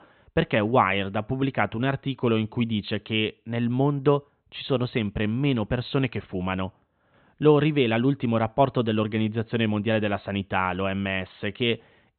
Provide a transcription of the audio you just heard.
Perché Wired ha pubblicato un articolo in cui dice che nel mondo ci sono sempre meno persone che fumano. Lo rivela l'ultimo rapporto dell'Organizzazione Mondiale della Sanità, l'OMS, che